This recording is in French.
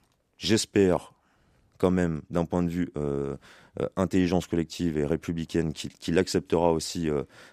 j'espère quand même d'un point de vue euh, euh, intelligence collective et républicaine qu'il qui acceptera aussi euh,